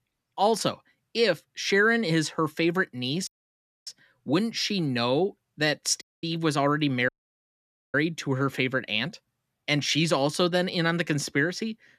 also, if Sharon is her favorite niece, wouldn't she know that Steve was already married to her favorite aunt, and she's also then in on the conspiracy?